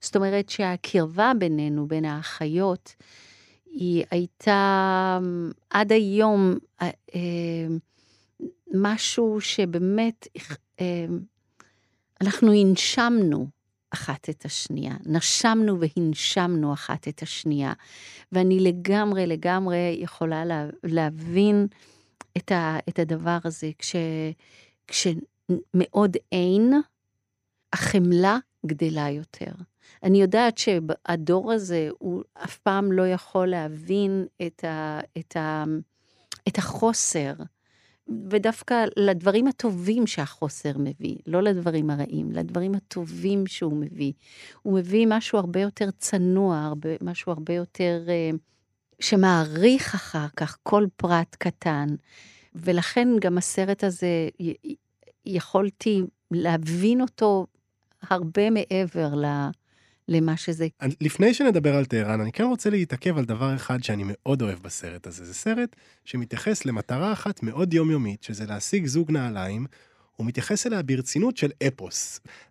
זאת אומרת שהקרבה בינינו, בין האחיות, היא הייתה עד היום משהו שבאמת, אנחנו הנשמנו אחת את השנייה, נשמנו והנשמנו אחת את השנייה. ואני לגמרי לגמרי יכולה להבין את הדבר הזה. כש, כשמאוד אין, החמלה גדלה יותר. אני יודעת שהדור הזה, הוא אף פעם לא יכול להבין את, ה, את, ה, את החוסר, ודווקא לדברים הטובים שהחוסר מביא, לא לדברים הרעים, לדברים הטובים שהוא מביא. הוא מביא משהו הרבה יותר צנוע, משהו הרבה יותר... שמעריך אחר כך כל פרט קטן. ולכן גם הסרט הזה, יכולתי להבין אותו הרבה מעבר ל... למה שזה. לפני שנדבר על טהרן, אני כן רוצה להתעכב על דבר אחד שאני מאוד אוהב בסרט הזה. זה סרט שמתייחס למטרה אחת מאוד יומיומית, שזה להשיג זוג נעליים, הוא מתייחס אליה ברצינות של אפוס.